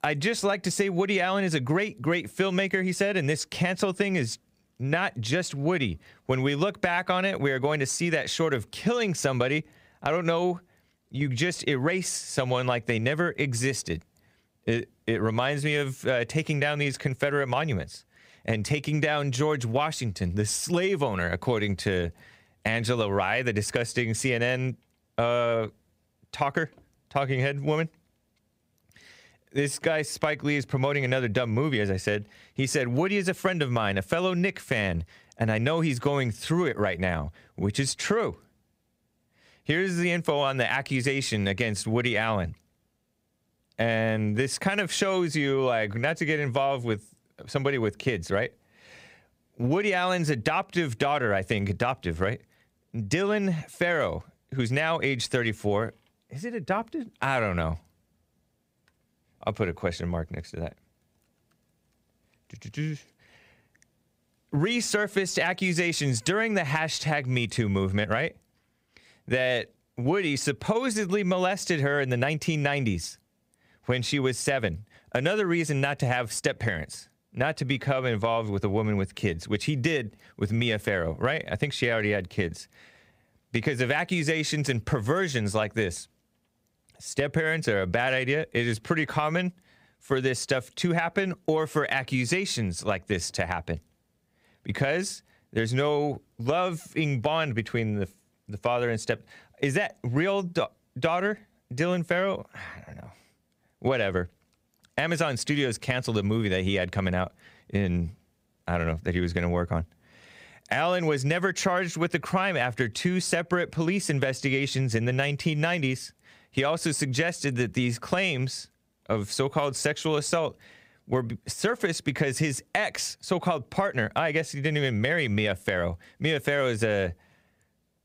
I'd just like to say, Woody Allen is a great, great filmmaker, he said, and this cancel thing is not just Woody. When we look back on it, we are going to see that short of killing somebody, I don't know, you just erase someone like they never existed. It, it reminds me of uh, taking down these confederate monuments and taking down george washington the slave owner according to angela rye the disgusting cnn uh, talker talking head woman this guy spike lee is promoting another dumb movie as i said he said woody is a friend of mine a fellow nick fan and i know he's going through it right now which is true here's the info on the accusation against woody allen and this kind of shows you, like, not to get involved with somebody with kids, right? Woody Allen's adoptive daughter, I think. Adoptive, right? Dylan Farrow, who's now age 34. Is it adopted? I don't know. I'll put a question mark next to that. Do, do, do. Resurfaced accusations during the hashtag MeToo movement, right? That Woody supposedly molested her in the 1990s. When she was seven. Another reason not to have step parents, not to become involved with a woman with kids, which he did with Mia Farrow, right? I think she already had kids. Because of accusations and perversions like this, step parents are a bad idea. It is pretty common for this stuff to happen or for accusations like this to happen because there's no loving bond between the, the father and step. Is that real da- daughter, Dylan Farrow? I don't know. Whatever, Amazon Studios canceled a movie that he had coming out in I don't know that he was going to work on. Allen was never charged with the crime after two separate police investigations in the 1990s. He also suggested that these claims of so-called sexual assault were b- surfaced because his ex, so-called partner, I guess he didn't even marry Mia Farrow. Mia Farrow is a